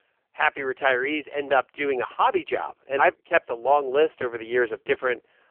happy retirees end up doing a hobby job. And I've kept a long list over the years of different